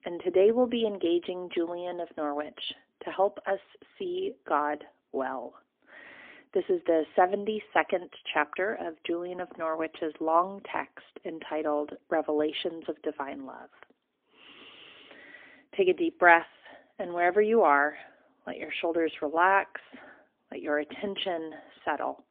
and today we'll be engaging Julian of Norwich to help us see God well. This is the 72nd chapter of Julian of Norwich's long text entitled Revelations of Divine Love. Take a deep breath, and wherever you are, let your shoulders relax, let your attention settle.